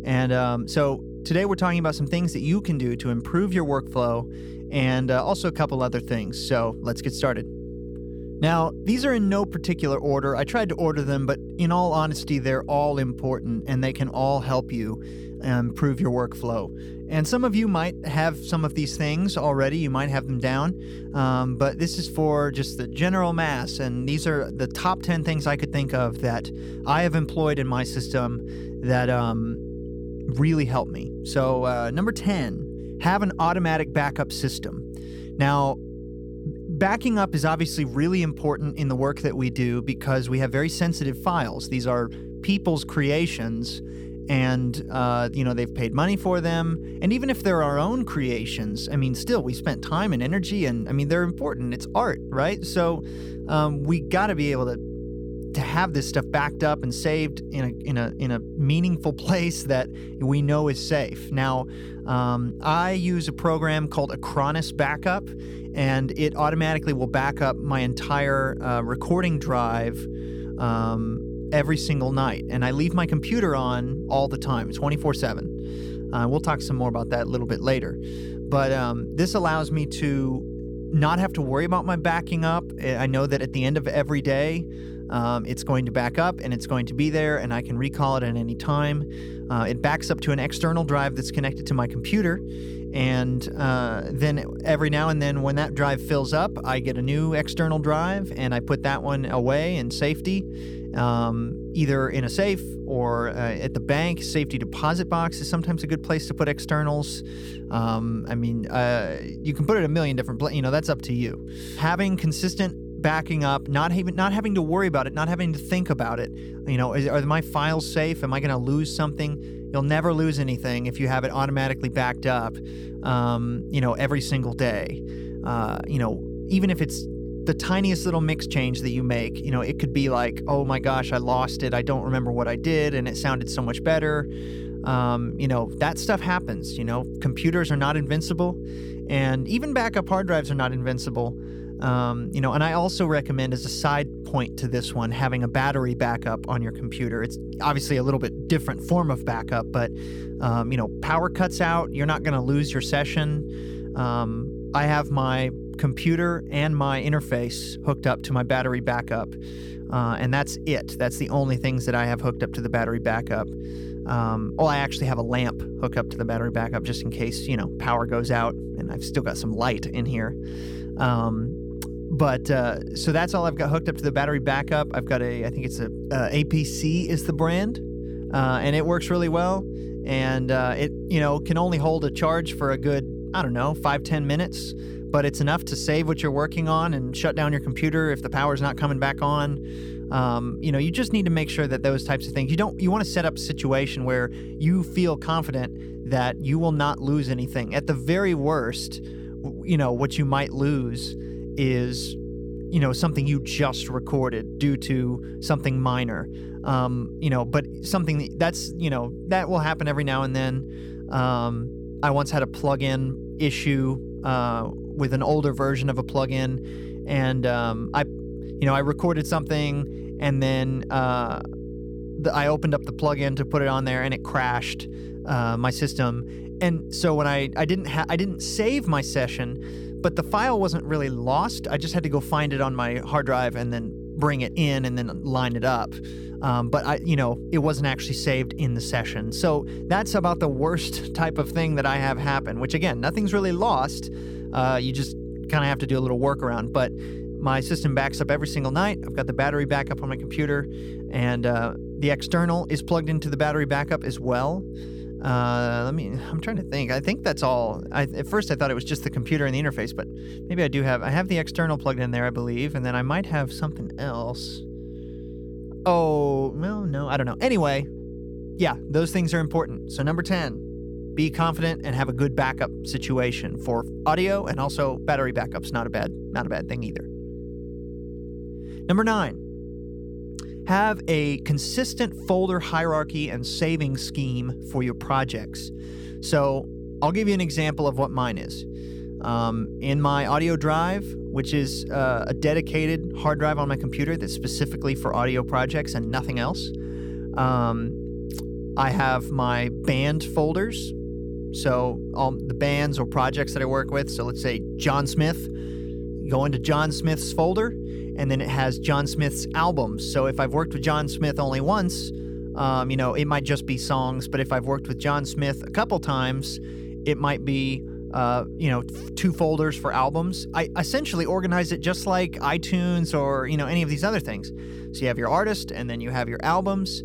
And um, so today we're talking about some things that you can do to improve your workflow and uh, also a couple other things. So let's get started. Now, these are in no particular order. I tried to order them, but in all honesty, they're all important and they can all help you improve your workflow. And some of you might have some of these things already. You might have them down, um, but this is for just the general mass. And these are the top 10 things I could think of that I have employed in my system that um, really helped me. So, uh, number 10 have an automatic backup system. Now, backing up is obviously really important in the work that we do because we have very sensitive files these are people's creations and uh, you know they've paid money for them and even if they're our own creations i mean still we spent time and energy and i mean they're important it's art right so um, we got to be able to to have this stuff backed up and saved in a in a in a meaningful place that we know is safe. Now, um, I use a program called Acronis Backup, and it automatically will back up my entire uh, recording drive um, every single night. And I leave my computer on all the time, twenty four seven. We'll talk some more about that a little bit later, but um, this allows me to not have to worry about my backing up. I know that at the end of every day. Um, it's going to back up and it's going to be there, and I can recall it at any time. Uh, it backs up to an external drive that's connected to my computer. And uh, then every now and then, when that drive fills up, I get a new external drive and I put that one away in safety, um, either in a safe or uh, at the bank. Safety deposit box is sometimes a good place to put externals. Um, I mean, uh, you can put it a million different places, you know, that's up to you. Having consistent backing up not having to worry about it not having to think about it you know is, are my files safe am i going to lose something you'll never lose anything if you have it automatically backed up um, you know every single day uh, you know even if it's the tiniest little mix change that you make you know it could be like oh my gosh i lost it i don't remember what i did and it sounded so much better um, you know that stuff happens you know computers are not invincible and even backup hard drives are not invincible um, you know, and I also recommend as a side point to this one having a battery backup on your computer. It's obviously a little bit different form of backup, but, um, you know, power cuts out. You're not going to lose your session. Um, I have my computer and my interface hooked up to my battery backup, uh, and that's it. That's the only things that I have hooked up to the battery backup. Um, well, oh, I actually have a lamp hooked up to the battery backup just in case, you know, power goes out and I've still got some light in here. Um, but uh, so that's all I've got hooked up to the battery backup. I've got a, I think it's a uh, APC is the brand, uh, and it works really well. And uh, it you know can only hold a charge for a good, I don't know, five, ten minutes, but it's enough to save what you're working on and shut down your computer if the power's not coming back on. Um, you know, you just need to make sure that those types of things. you don't you want to set up a situation where you feel confident that you will not lose anything. At the very worst, w- you know, what you might lose, is you know something you just recorded due to something minor, um, you know, but something that's you know that will happen every now and then. Um, I once had a plug-in issue uh, with an older version of a plugin, and um, I, you know, I recorded something and then uh, the, I opened up the plugin to put it on there, and it crashed uh, my system. And so when I I didn't ha- I didn't save my session but the file wasn't really lost i just had to go find it on my hard drive and then bring it in and then line it up um, but i you know it wasn't actually saved in the session so that's about the worst type of thing that i have happen which again nothing's really lost uh, you just kind of have to do a little workaround but my system backs up every single night i've got the battery backup on my computer and uh, the external is plugged into the battery backup as well uh let me I'm trying to think. I think that's all I at first I thought it was just the computer and the interface, but maybe I do have I have the external plugged in there, I believe, and then I might have something else. Oh, well, no, I don't know. Anyway, yeah, those things are important. So number 10, be confident and have a good backup situation for audio and also battery backups. Not a bad, not a bad thing either. Number nine. Have a consistent folder hierarchy and saving scheme for your projects. So, I'll give you an example of what mine is. Um, in my audio drive, which is uh, a dedicated hard drive on my computer that's specifically for audio projects and nothing else, um, I have my band folders. So, all the bands or projects that I work with. So, let's say John Smith, go into John Smith's folder and then it has john smith's albums so if i've worked with john smith only once um, you know it might just be songs but if i've worked with john smith a couple times it might be uh, you know two folders for albums i essentially organize it just like itunes or you know any of these other things so you have your artist and then you have your albums